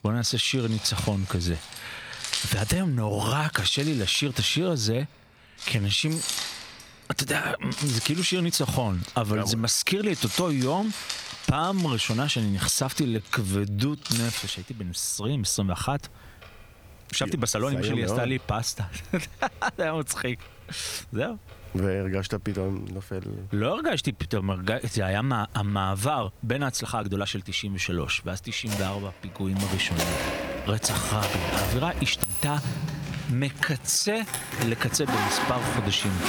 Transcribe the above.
בוא נעשה שיר ניצחון כזה. ועד היום נורא קשה לי לשיר את השיר הזה, כי אנשים, אתה יודע, זה כאילו שיר ניצחון, זה אבל קבל. זה מזכיר לי את אותו יום, פעם ראשונה שאני נחשפתי לכבדות נפש. הייתי בן 20, 21, ישבתי בסלונים שלי, מאוד. עשתה לי פסטה. זה היה מצחיק. זהו. והרגשת פתאום נופל. לא הרגשתי פתאום, זה היה מה, המעבר בין ההצלחה הגדולה של 93' ואז 94' פיגועים הראשונים, רצח רבין. האווירה השתנתה מקצה לקצה במספר חודשים,